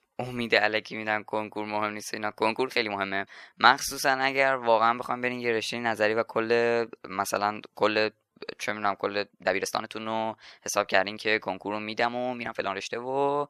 امید علکی میدن کنکور مهم نیست اینا کنکور خیلی مهمه مخصوصا اگر واقعا بخوام برین یه رشته نظری و کل مثلا کل چه کل دبیرستانتون رو حساب کردین که کنکور رو میدم و میرم فلان رشته و